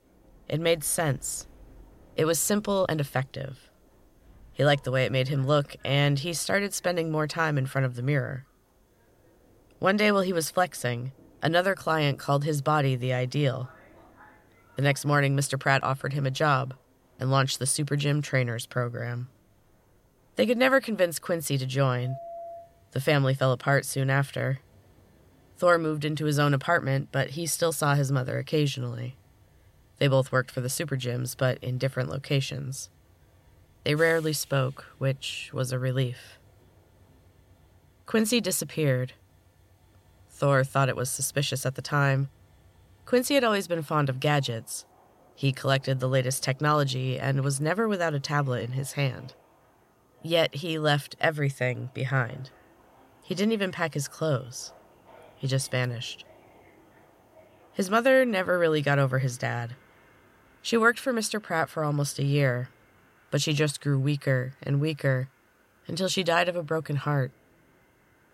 it made sense. It was simple and effective he liked the way it made him look and he started spending more time in front of the mirror one day while he was flexing another client called his body the ideal the next morning mr pratt offered him a job and launched the super gym trainers program they could never convince quincy to join the family fell apart soon after thor moved into his own apartment but he still saw his mother occasionally they both worked for the super gyms but in different locations they rarely spoke, which was a relief. Quincy disappeared. Thor thought it was suspicious at the time. Quincy had always been fond of gadgets. He collected the latest technology and was never without a tablet in his hand. Yet he left everything behind. He didn't even pack his clothes, he just vanished. His mother never really got over his dad. She worked for Mr. Pratt for almost a year. But she just grew weaker and weaker until she died of a broken heart.